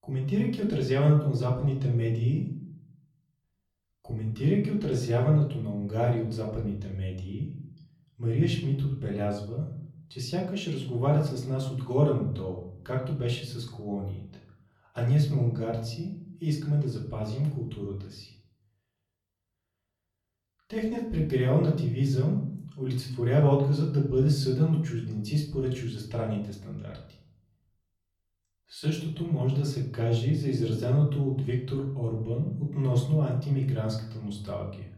Коментирайки отразяването на западните медии, Коментирайки отразяването на Унгария от западните медии, Мария Шмидт отбелязва, че сякаш разговарят с нас отгоре надолу, както беше с колониите. А ние сме унгарци и искаме да запазим културата си. Техният прегрял нативизъм олицетворява отказа да бъде съден от чужденци според чуждестранните стандарти. Същото може да се каже и за изразеното от Виктор Орбан относно антимигрантската носталгия.